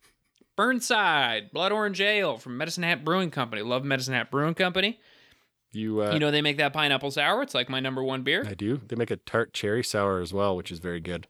burnside blood orange ale from medicine hat brewing company love medicine hat brewing company you, uh, you know they make that pineapple sour it's like my number one beer i do they make a tart cherry sour as well which is very good